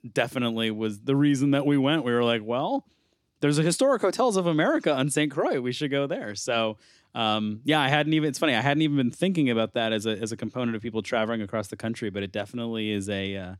definitely was the reason that we went. We were like, well, there's a historic hotels of America on St. Croix. We should go there. So, um, yeah, I hadn't even it's funny. I hadn't even been thinking about that as a, as a component of people traveling across the country, but it definitely is a, uh,